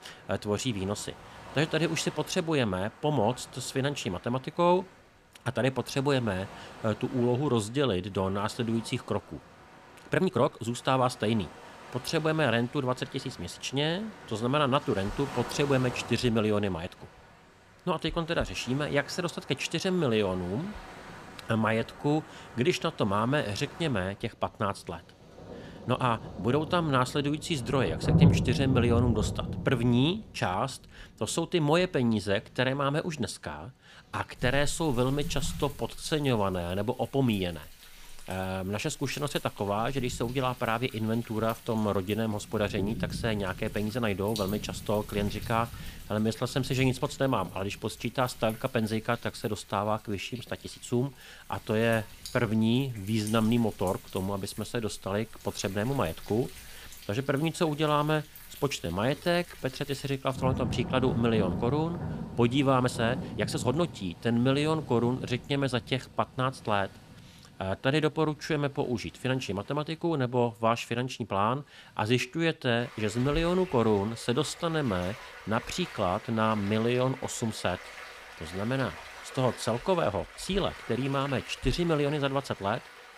tvoří výnosy. Takže tady už si potřebujeme pomoct s finanční matematikou a tady potřebujeme tu úlohu rozdělit do následujících kroků. První krok zůstává stejný. Potřebujeme rentu 20 tisíc měsíčně, to znamená na tu rentu potřebujeme 4 miliony majetku. No a teď teda řešíme, jak se dostat ke 4 milionům majetku, když na to máme, řekněme, těch 15 let. No a budou tam následující zdroje, jak se k těm 4 milionům dostat. První část to jsou ty moje peníze, které máme už dneska a které jsou velmi často podceňované nebo opomíjené. Naše zkušenost je taková, že když se udělá právě inventura v tom rodinném hospodaření, tak se nějaké peníze najdou. Velmi často klient říká, ale myslel jsem si, že nic moc nemám. Ale když počítá stavka penzejka, tak se dostává k vyšším tisícům A to je první významný motor k tomu, aby jsme se dostali k potřebnému majetku. Takže první, co uděláme, spočte majetek. Petře, ty si říkala v tomto tom příkladu milion korun. Podíváme se, jak se zhodnotí ten milion korun, řekněme, za těch 15 let. Tady doporučujeme použít finanční matematiku nebo váš finanční plán a zjišťujete, že z milionu korun se dostaneme například na milion osmset. To znamená, z toho celkového cíle, který máme 4 miliony za 20 let,